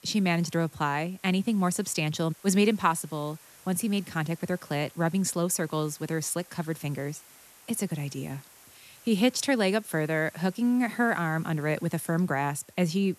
she managed to reply. Anything more substantial was made impossible once he made contact with her clit, rubbing slow circles with her slick covered fingers. It's a good idea. He hitched her leg up further, hooking her arm under it with a firm grasp as he